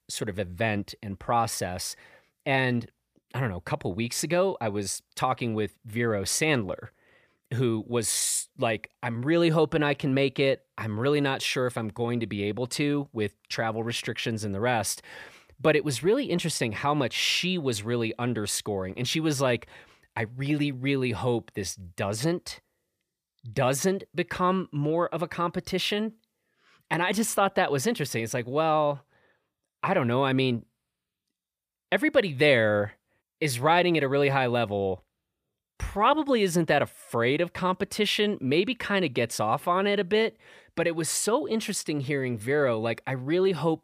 sort of event and process. And I don't know, a couple of weeks ago I was talking with Vero Sandler who was like I'm really hoping I can make it. I'm really not sure if I'm going to be able to with travel restrictions and the rest. But it was really interesting how much she was really underscoring and she was like I really really hope this doesn't doesn't become more of a competition. And I just thought that was interesting. It's like, well, I don't know. I mean, everybody there is riding at a really high level, probably isn't that afraid of competition, maybe kind of gets off on it a bit. But it was so interesting hearing Vero, like, I really